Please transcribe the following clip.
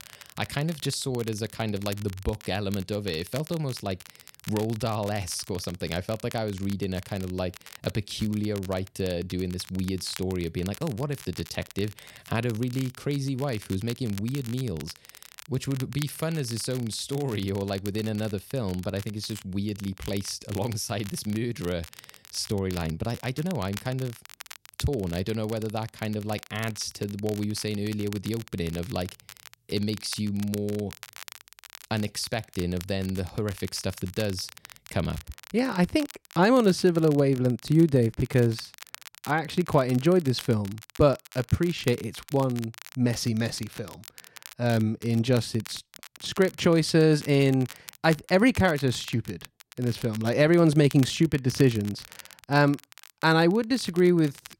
i kind of just saw it as a kind of like the book element of it it felt almost like Roldale esque, or something. I felt like I was reading a kind of like a peculiar writer doing this weird story of being like, oh, what if the detective had a really crazy wife who's making weird meals, which would be fun as its own story or like within another film, but I think it's just weirdly placed alongside this murderer storyline. But I, I don't know. I'm kind of torn. I don't know whether that kind of like adds to what we were saying earlier with the opening of like it makes you more. Unexpected of then the horrific stuff that does come up. Yeah, I think I'm on a similar wavelength to you, Dave, because I actually quite enjoyed this film, but appreciate it's one messy, messy film. Um, in just its script choices, in I th- every character is stupid in this film. Like everyone's making stupid decisions. Um, and I would disagree with